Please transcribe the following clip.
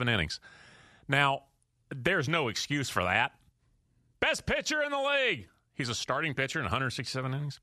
innings. Now there's no excuse for that. Best pitcher in the league. He's a starting pitcher in 167 innings.